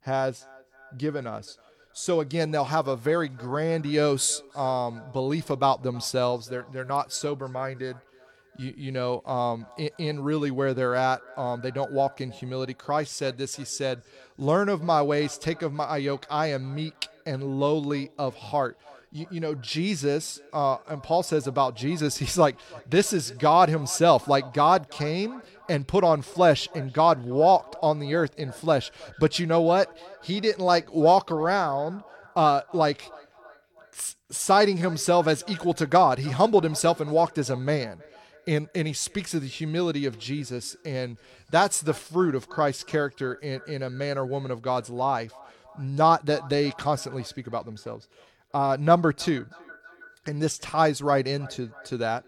has given us. So, again, they'll have a very grandiose um, belief about themselves. They're, they're not sober minded, you, you know, um, in, in really where they're at. Um, they don't walk in humility. Christ said this He said, Learn of my ways, take of my yoke. I am meek and lowly of heart. You, you know, Jesus, uh, and Paul says about Jesus, he's like, This is God Himself. Like, God came and put on flesh, and God walked on the earth in flesh. But you know what? He didn't like walk around, uh, like, s- citing Himself as equal to God. He humbled Himself and walked as a man. And, and He speaks of the humility of Jesus. And that's the fruit of Christ's character in, in a man or woman of God's life, not that they constantly speak about themselves. Uh, number two, and this ties right into to that,